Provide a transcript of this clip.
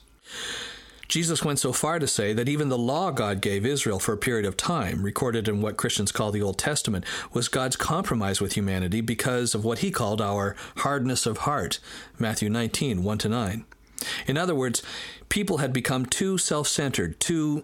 jesus went so far to say that even the law god gave israel for a period of time recorded in what christians call the old testament was god's compromise with humanity because of what he called our hardness of heart. matthew 19 1-9 in other words people had become too self-centered too